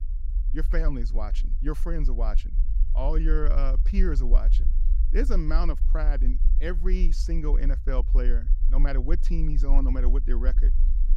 your family's watching, your friends are watching, mm-hmm. all your uh, peers are watching. There's an amount of pride in every single NFL player, no matter what team he's on, no matter what their record.